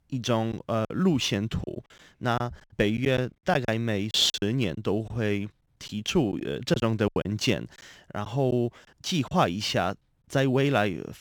一种呃路线图。那北约大概每十年都会。提出呃这种的文件，然后计划一下在未来